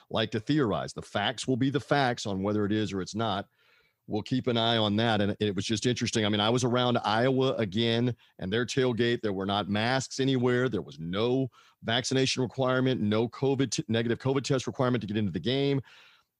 like to theorize. The facts will be the facts on whether it is or it's not. We'll keep an eye on that, and it was just interesting. I mean, I was around Iowa again, and their tailgate. There were not masks anywhere. There was no vaccination requirement, no COVID t- negative COVID test requirement to get into the game,